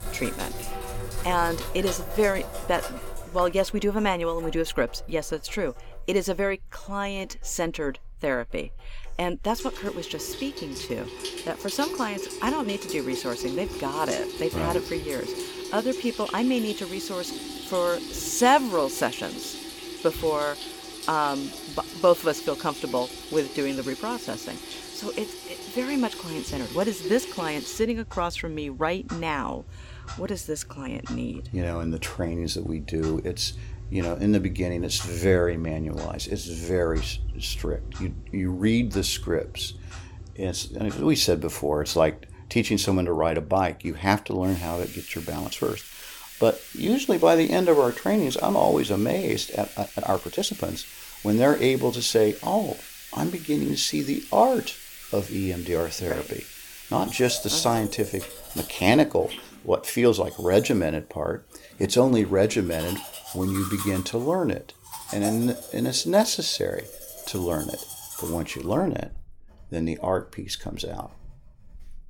treatment. And it is a very that well, yes, we do have a manual and we do have scripts. Yes, that's true. It is a very client-centered therapy. And that's what Kurt was just speaking to. That for some clients, I don't need to do resourcing. They've got it, they've right. had it for years. Other people, I may need to resource for several sessions before um, b- both of us feel comfortable with doing the reprocessing. So it's it, very much client centered. What is this client sitting across from me right now? What does this client need? You know, in the trainings that we do, it's. You know, in the beginning, it's very manualized. It's very strict. You, you read the scripts. It's, and as we said before, it's like teaching someone to ride a bike. You have to learn how to get your balance first. But usually by the end of our trainings, I'm always amazed at, at, at our participants when they're able to say, oh, I'm beginning to see the art of EMDR therapy, right. not just the okay. scientific mechanical, what feels like regimented part. It's only regimented. When you begin to learn it, and, in, and it's necessary to learn it, but once you learn it, then the art piece comes out,